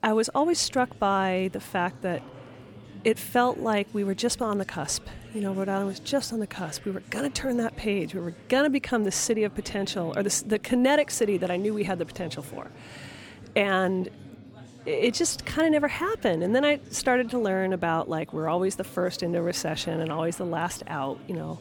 I was always struck by the fact that it felt like we were just on the cusp, you know, Rhode Island was just on the cusp. We were going to turn that page. We were going to become the city of potential or the, the kinetic city that I knew we had the potential for. And it just kind of never happened. And then I started to learn about like, we're always the first into recession and always the last out, you know,